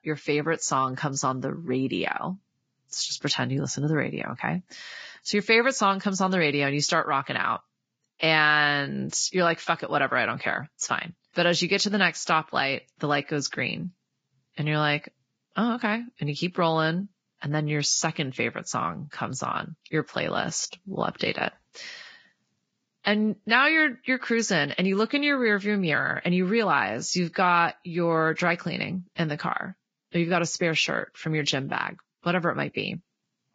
your favorite song comes on the radio. Let's just pretend you listen to the radio, okay? So your favorite song comes on the radio and you start rocking out. And you're like, fuck it, whatever, I don't care. It's fine. But as you get to the next stoplight, the light goes green. And you're like, oh, okay. And you keep rolling. And then your second favorite song comes on your playlist. We'll update it. And now you're, you're cruising and you look in your rearview mirror and you realize you've got your dry cleaning in the car, or you've got a spare shirt from your gym bag, whatever it might be.